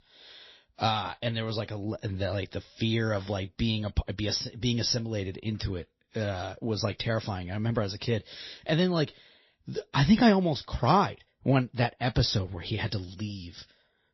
Uh And there was like a the, like the fear of like being a, be a being assimilated into it uh was like terrifying. I remember as a kid, and then like. I think I almost cried when that episode where he had to leave